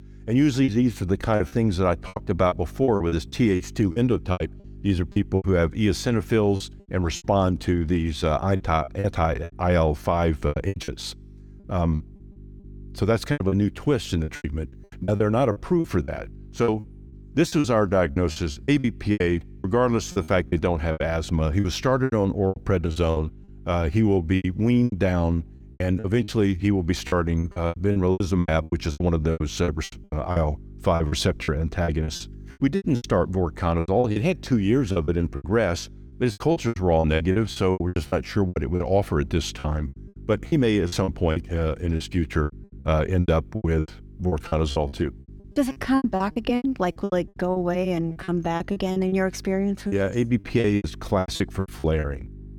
And usually, these are the kind of things that I talked about before with this Th2 endotype. These are people who have eosinophils and respond to these uh, iti- anti-IL-5 uh, agents. Um, so, that's kind of a new twist in the treatment. Now, they're not approved for that. So, this was our diagnosis, ABPA, regardless of the fact they don't have asthma. He was started on oral prednisone. Uh, he will be weaned down, and eventually he will be starting uh, benrolizumab, which is one of those uh, uh, IL-5 receptor antagonists. We didn't start voriconazole. He'd had two years of it in progress, but his cultures were all negative, so we're just not sure what it would offer at this time. But he may at some point uh, in his future uh, end up with voriconazole too does it come back again like will it go away and come back again in your experience with yeah you? abpa is classic for flaring